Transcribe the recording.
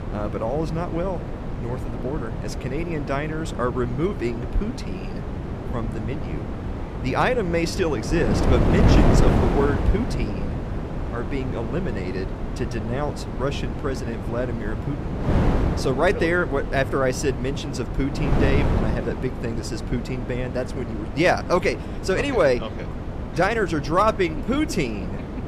uh, but all is not well north of the border as Canadian diners are removing poutine from the menu. The item may still exist, but mentions of the word poutine are being eliminated to denounce Russian President Vladimir Putin. So, right really? there, what, after I said mentions of poutine, Dave, and then I have that big thing that says poutine banned. That's when you were, yeah, okay. So, anyway. Okay. okay. Diners are dropping "Putin,"